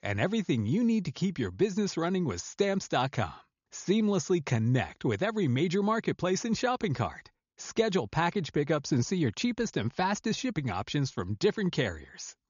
and everything you need to keep your business running with Stamps.com seamlessly connect with every major marketplace and shopping cart. Schedule package pickups and see your cheapest and fastest shipping options from different carriers.